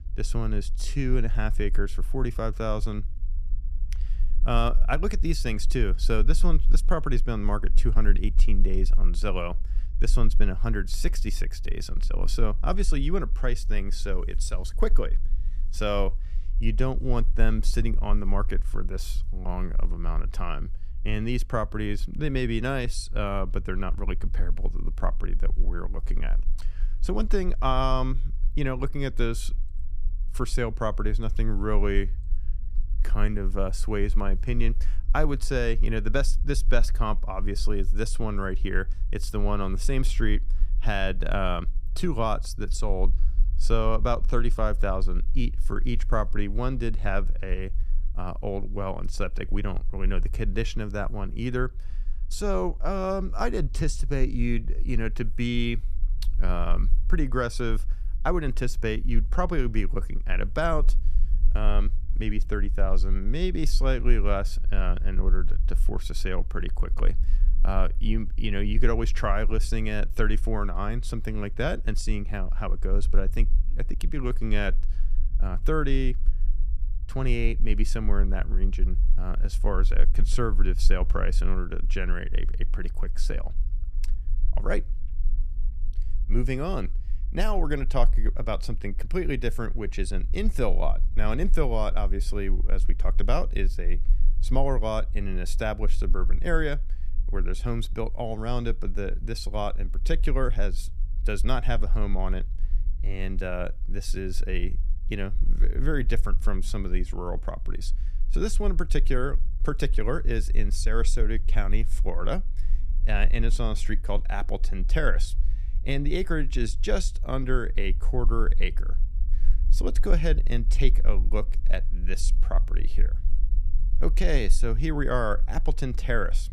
this one is two and a half acres for 45000 uh, i look at these things too so this one this property has been on the market 218 days on zillow this one's been 166 days on zillow so obviously you want to price things so it sells quickly so you don't want them sitting on the market for this long of amount of time and these properties they may be nice uh, but they're not really comparable to the property that we're looking at so one thing um, you know looking at those for sale properties nothing really kind of uh, sways my opinion i would say you know the best this best comp obviously is this one right here it's the one on the same street had uh, two lots that sold so about 35000 eat for each property one did have a uh, old well and septic we don't really know the condition of that one either so um, i'd anticipate you'd you know to be um, pretty aggressive i would anticipate you'd probably be looking at about um, maybe 30000 maybe slightly less uh, in order to force a sale pretty quickly uh, you you know you could always try listing at 34.9, something like that and seeing how, how it goes but i think i think you'd be looking at uh, 30 28 maybe somewhere in that region uh, as far as a conservative sale price in order to generate a, a pretty quick sale all right moving on now we're going to talk about something completely different which is an infill lot now an infill lot obviously as we talked about is a smaller lot in an established suburban area where there's homes built all around it, but the, this lot in particular has does not have a home on it, and uh, this is a you know v- very different from some of these rural properties. So this one in particular particular is in Sarasota County, Florida, uh, and it's on a street called Appleton Terrace, and the acreage is just under a quarter acre. So let's go ahead and take a look at this property here. Okay, so here we are, Appleton Terrace